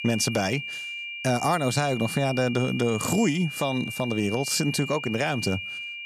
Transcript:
mensen bij. Uh, Arno zei ook nog: van ja, de, de, de groei van, van de wereld zit natuurlijk ook in de ruimte.